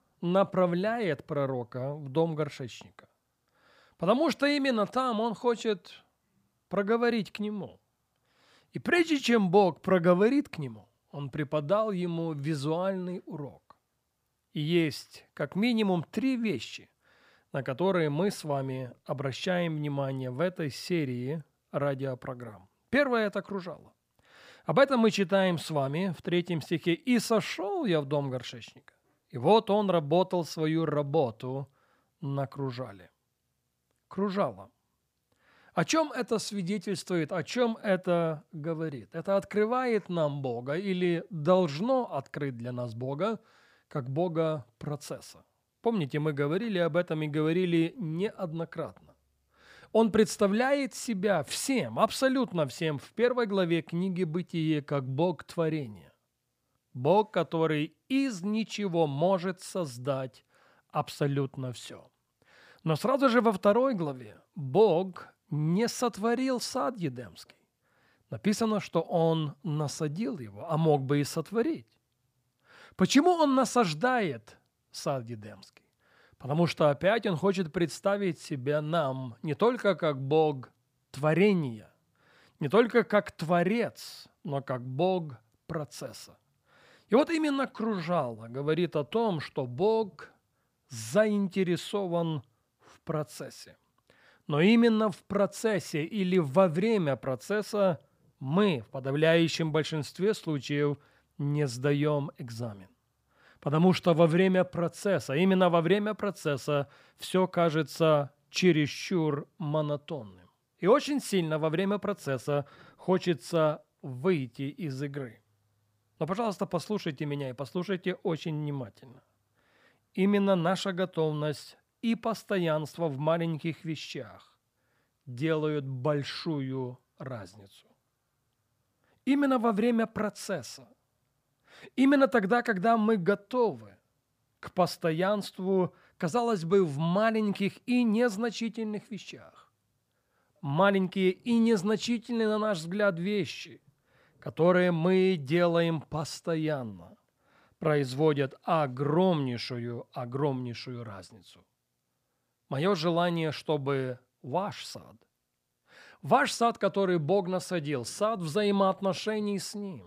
направляет пророка в дом горшечника, потому что именно там Он хочет проговорить к нему. И прежде чем Бог проговорит к нему, Он преподал ему визуальный урок. И есть как минимум три вещи, на которые мы с вами обращаем внимание в этой серии радиопрограмм. Первое ⁇ это ⁇ кружало ⁇ Об этом мы читаем с вами в третьем стихе. И сошел я в дом горшечника. И вот он работал свою работу на ⁇ кружали ⁇.⁇ кружало ⁇ О чем это свидетельствует? О чем это говорит? Это открывает нам Бога или должно открыть для нас Бога? как Бога процесса. Помните, мы говорили об этом и говорили неоднократно. Он представляет себя всем, абсолютно всем, в первой главе книги бытия, как Бог творения. Бог, который из ничего может создать абсолютно все. Но сразу же во второй главе Бог не сотворил сад едемский. Написано, что он насадил его, а мог бы и сотворить. Почему он насаждает сад дидемский? Потому что опять он хочет представить себя нам не только как Бог творения, не только как творец, но как Бог процесса. И вот именно кружало говорит о том, что Бог заинтересован в процессе. Но именно в процессе или во время процесса мы в подавляющем большинстве случаев не сдаем экзамен. Потому что во время процесса, именно во время процесса, все кажется чересчур монотонным. И очень сильно во время процесса хочется выйти из игры. Но, пожалуйста, послушайте меня и послушайте очень внимательно. Именно наша готовность и постоянство в маленьких вещах делают большую разницу. Именно во время процесса, Именно тогда, когда мы готовы к постоянству, казалось бы, в маленьких и незначительных вещах. Маленькие и незначительные, на наш взгляд, вещи, которые мы делаем постоянно, производят огромнейшую, огромнейшую разницу. Мое желание, чтобы ваш сад, ваш сад, который Бог насадил, сад взаимоотношений с